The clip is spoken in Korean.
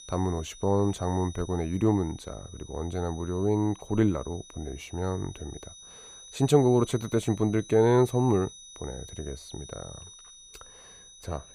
담문 50번, 장문 100원의 유료 문자, 그리고 언제나 무료인 고릴라로 보내주시면 됩니다. 신청곡으로 채택되신 분들께는 선물 보내드리겠습니다. 자